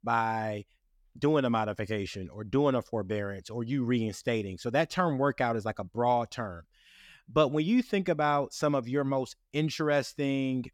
by doing a modification or doing a forbearance or you reinstating. So that term workout is like a broad term. But when you think about some of your most interesting